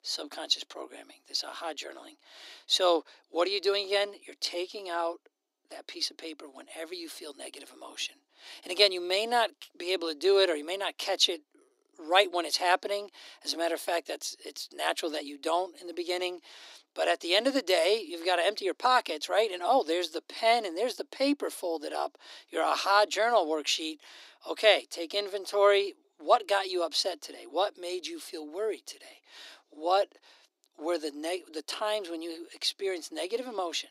subconscious programming, this aha journaling. So what are you doing again? You're taking out that piece of paper whenever you feel negative emotion and again you may not be able to do it or you may not catch it right when it's happening as a matter of fact that's it's natural that you don't in the beginning but at the end of the day you've got to empty your pockets right and oh there's the pen and there's the paper folded up your aha journal worksheet okay take inventory what got you upset today what made you feel worried today what were the, neg- the times when you experienced negative